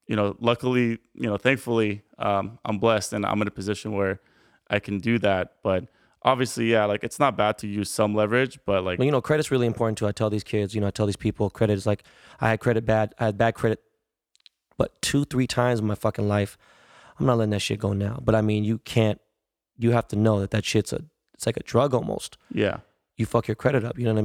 You know, luckily, you know, thankfully, um, I'm blessed and I'm in a position where I can do that. But obviously, yeah, like it's not bad to use some leverage, but like. Well, you know, credit's really important too. I tell these kids, you know, I tell these people credit is like, I had credit bad. I had bad credit, but two, three times in my fucking life. I'm not letting that shit go now. But I mean, you can't you have to know that that shit's a it's like a drug almost yeah you fuck your credit up you know what